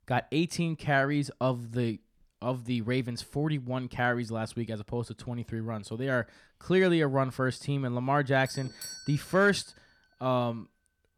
got eighteen carries of the of the ravens forty one carries last week as opposed to twenty three runs so they are clearly a run first team and Lamar jackson the first um,